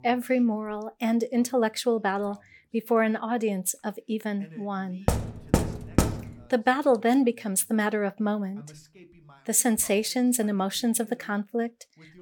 every moral and intellectual battle before an audience of even one. The battle then becomes the matter of moment. The sensations and emotions of the conflict,